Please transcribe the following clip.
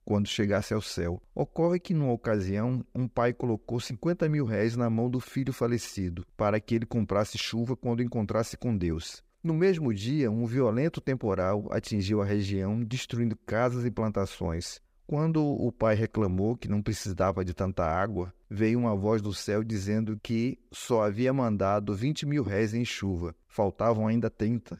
quando chegasse ao céu. Ocorre que, numa ocasião, um pai colocou 50 mil réis na mão do filho falecido para que ele comprasse chuva quando encontrasse com Deus. No mesmo dia, um violento temporal atingiu a região, destruindo casas e plantações. Quando o pai reclamou que não precisava de tanta água, veio uma voz do céu dizendo que só havia mandado 20 mil réis em chuva, faltavam ainda 30.